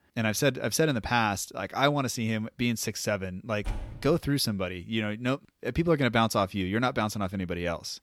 And I've said, I've said in the past, like, I want to see him being six, seven, like go through somebody, you know, no people are going to bounce off you. You're not bouncing off anybody else.